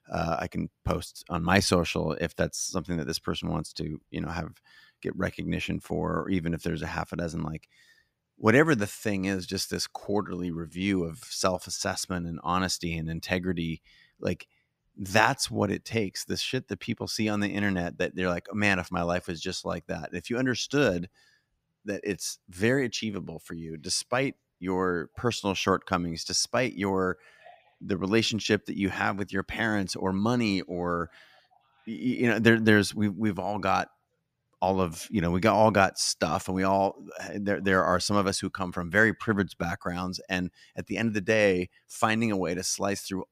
uh, I can post on my social if that's something that this person wants to you know have get recognition for, or even if there's a half a dozen like whatever the thing is, just this quarterly review of self assessment and honesty and integrity, like that's what it takes the shit that people see on the internet that they're like oh, man if my life was just like that if you understood that it's very achievable for you despite your personal shortcomings despite your the relationship that you have with your parents or money or you know there, there's we, we've all got all of you know we got all got stuff and we all there there are some of us who come from very privileged backgrounds and at the end of the day finding a way to slice through